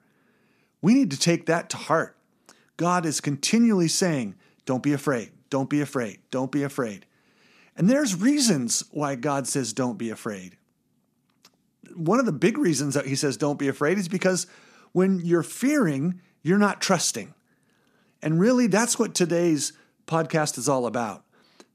We need to take that to heart. God is continually saying, Don't be afraid, don't be afraid, don't be afraid. And there's reasons why God says, Don't be afraid. One of the big reasons that He says, Don't be afraid is because when you're fearing, you're not trusting. And really, that's what today's podcast is all about.